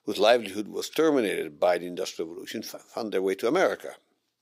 whose livelihood was terminated by the Industrial Revolution f- found their way to America.